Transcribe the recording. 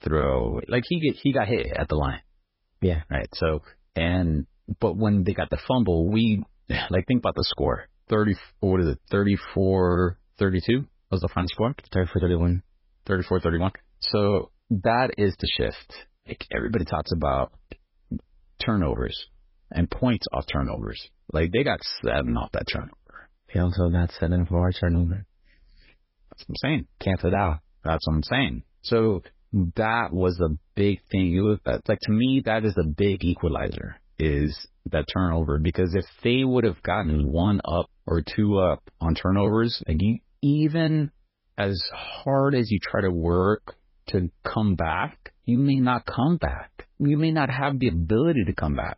throw, like he get, he got hit at the line. Yeah. Right. So, and, but when they got the fumble, we like think about the score 30, what is it? 34-32 was the final score. 34-31. 34-31. So, that is the shift. Like, everybody talks about turnovers and points off turnovers. Like, they got seven off that turnover. He also got seven for four turnover. That's what I'm saying. Canceled out. That's what I'm saying. So that was the big thing. It was that, like To me, that is the big equalizer is that turnover. Because if they would have gotten one up or two up on turnovers, you. even as hard as you try to work to come back, you may not come back. You may not have the ability to come